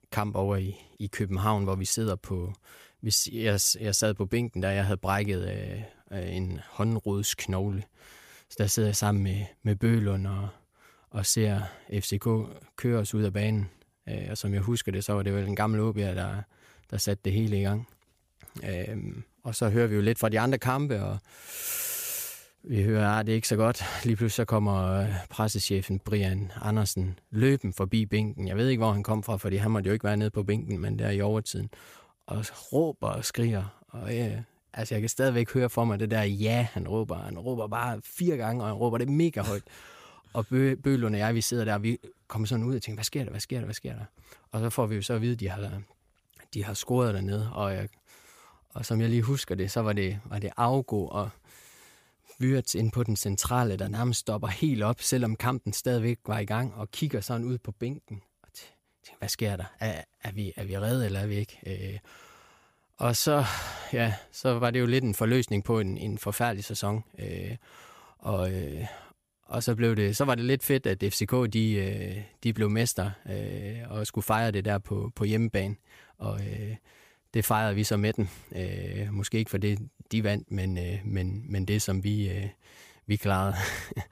kamp over i, i København, hvor vi sidder på... Vi, jeg, jeg sad på bænken, der jeg havde brækket uh, uh, en håndrodsknåle. Så der sidder jeg sammen med, med Bølund og, og ser FCK køre os ud af banen. Uh, og som jeg husker det, så var det vel en gamle opjær, der, der satte det hele i gang. Uh, og så hører vi jo lidt fra de andre kampe, og... Vi hører, at det er ikke så godt. Lige pludselig så kommer øh, pressechefen Brian Andersen løben forbi bænken. Jeg ved ikke, hvor han kom fra, for han måtte jo ikke være nede på bænken, men der i overtiden. Og råber og skriger. Og, øh, altså, jeg kan stadigvæk høre for mig det der, ja, han råber. Han råber bare fire gange, og han råber det mega højt. og bø bølgerne og jeg, vi sidder der, og vi kommer sådan ud og tænker, hvad sker der, hvad sker der, hvad sker der? Og så får vi jo så at vide, at de har, de har scoret dernede. Og, jeg, og, som jeg lige husker det, så var det, var det afgå og vurdt ind på den centrale der nærmest stopper helt op selvom kampen stadigvæk var i gang og kigger sådan ud på bænken, og tænker, hvad sker der er, er vi er vi reddet, eller er vi ikke øh, og så ja så var det jo lidt en forløsning på en en forfærdelig sæson øh, og øh, og så blev det så var det lidt fedt at fck de øh, de blev mester øh, og skulle fejre det der på, på hjemmebane og øh, det fejrede vi så med dem øh, måske ikke for det de vandt, men, men, men det som vi, vi klarede,